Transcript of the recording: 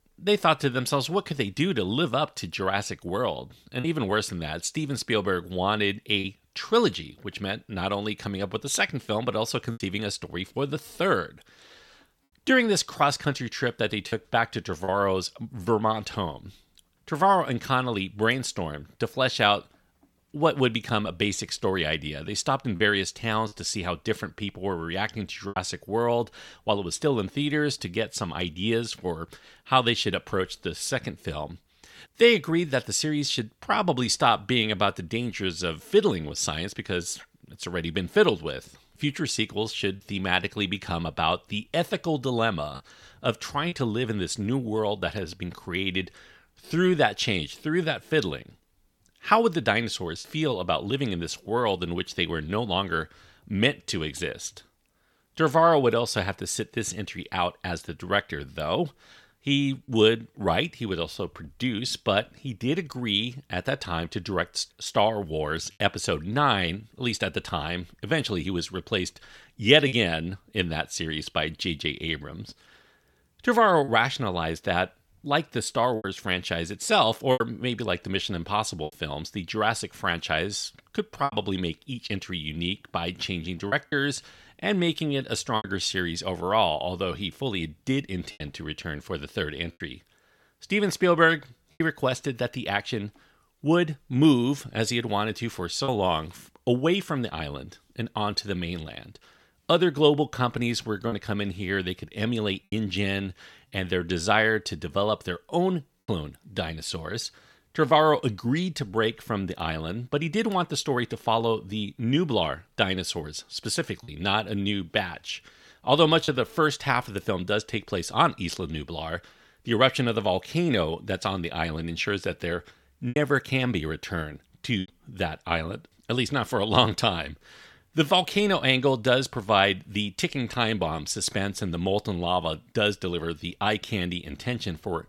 they thought to themselves, what could they do to live up to Jurassic World? And even worse than that, Steven Spielberg wanted a trilogy, which meant not only coming up with the second film, but also conceiving a story for the third. During this cross country trip that they took back to Trevorrow's Vermont home, Trevorrow and Connolly brainstormed to flesh out what would become a basic story idea. They stopped in various towns to see how different people were reacting to Jurassic World while it was still in theaters to get some ideas for how they should approach the second film. They agreed that the series should probably stop being about the dangers of fiddling with science because it's already been fiddled with future sequels should thematically become about the ethical dilemma of trying to live in this new world that has been created through that change through that fiddling how would the dinosaurs feel about living in this world in which they were no longer meant to exist. durvaro would also have to sit this entry out as the director though. He would write. He would also produce, but he did agree at that time to direct Star Wars Episode Nine. At least at the time, eventually he was replaced yet again in that series by J.J. Abrams. Trevorrow rationalized that, like the Star Wars franchise itself, or maybe like the Mission Impossible films, the Jurassic franchise could probably make each entry unique by changing directors. And making it a stronger series overall, although he fully did intend to return for the third entry. Steven Spielberg, he requested that the action would move, as he had wanted to for so long, away from the island and onto the mainland. Other global companies were going to come in here, they could emulate InGen and their desire to develop their own clone dinosaurs. Trevorrow agreed to break from the island, but he did want the story to follow the Nublar dinosaurs specifically, not a new batch. Although much of the first half of the film does take place on Isla Nublar, the eruption of the volcano that's on the island ensures that there never can be a return to that island, at least not for a long time. The volcano angle does provide the ticking time bomb suspense, and the molten lava does deliver the eye candy intention for